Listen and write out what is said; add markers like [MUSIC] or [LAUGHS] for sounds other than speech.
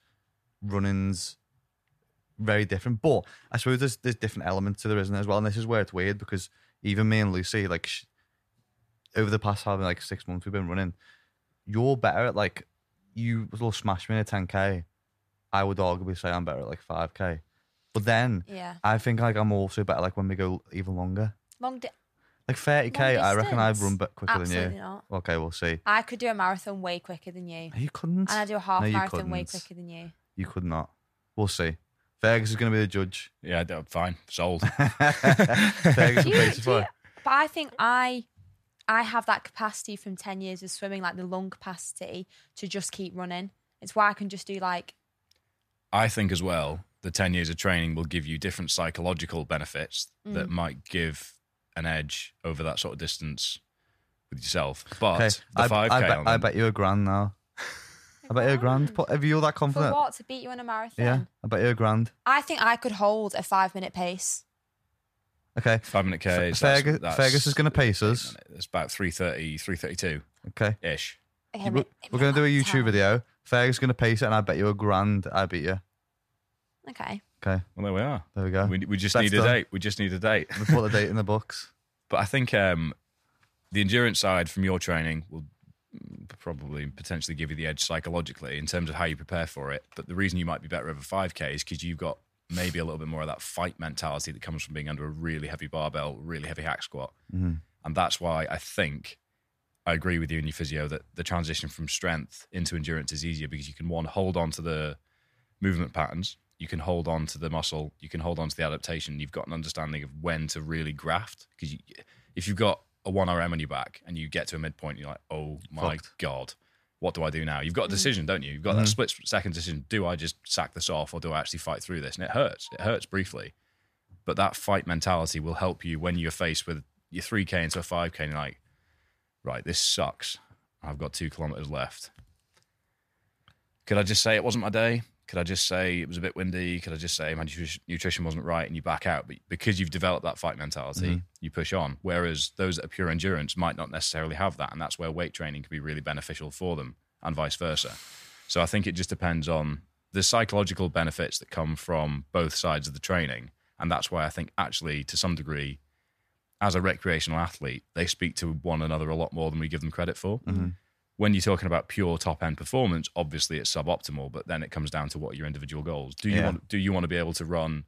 Runnings, very different. But I suppose there's there's different elements to the isn't as well. And this is where it's weird because even me and Lucy, like sh- over the past having like six months we've been running. You're better at like you little smash me in a ten k. I would arguably say I'm better at like five k. But then yeah, I think like I'm also better like when we go even longer, long di- like thirty k. I reckon I've run but quicker Absolutely than you. Not. Okay, we'll see. I could do a marathon way quicker than you. You couldn't. And I do a half no, marathon couldn't. way quicker than you. You could not we'll see? Vegas is going to be the judge, yeah. I'm fine, sold, [LAUGHS] [LAUGHS] Vegas you, you, but I think I I have that capacity from 10 years of swimming like the lung capacity to just keep running. It's why I can just do like I think as well. The 10 years of training will give you different psychological benefits mm. that might give an edge over that sort of distance with yourself. But okay. the I, 5K I, bet, them, I bet you a grand now. [LAUGHS] About a grand? Oh. Put, have you all that confident? For what to beat you in a marathon? Yeah, about a grand. I think I could hold a five minute pace. Okay, five minute pace. F- Fergus, Fergus is going to pace us. It's about three thirty, three thirty-two. Okay, ish. Okay, re- it, it we're going to do a YouTube 10. video. Fergus is going to pace it, and I bet you a grand I beat you. Okay. Okay. Well, there we are. There we go. We, we just Ben's need done. a date. We just need a date. [LAUGHS] we put the date in the books. But I think um, the endurance side from your training will. Probably potentially give you the edge psychologically in terms of how you prepare for it. But the reason you might be better over 5K is because you've got maybe a little bit more of that fight mentality that comes from being under a really heavy barbell, really heavy hack squat. Mm-hmm. And that's why I think I agree with you in your physio that the transition from strength into endurance is easier because you can one, hold on to the movement patterns, you can hold on to the muscle, you can hold on to the adaptation. You've got an understanding of when to really graft because you, if you've got. A one RM on your back, and you get to a midpoint, and you're like, oh my Fucked. God, what do I do now? You've got a decision, don't you? You've got mm-hmm. that split second decision do I just sack this off or do I actually fight through this? And it hurts, it hurts briefly. But that fight mentality will help you when you're faced with your 3K into a 5K, and you're like, right, this sucks. I've got two kilometers left. Could I just say it wasn't my day? could i just say it was a bit windy could i just say my nutrition wasn't right and you back out but because you've developed that fight mentality mm-hmm. you push on whereas those that are pure endurance might not necessarily have that and that's where weight training can be really beneficial for them and vice versa so i think it just depends on the psychological benefits that come from both sides of the training and that's why i think actually to some degree as a recreational athlete they speak to one another a lot more than we give them credit for mm-hmm. When you're talking about pure top-end performance, obviously it's suboptimal. But then it comes down to what are your individual goals. Do you yeah. want? Do you want to be able to run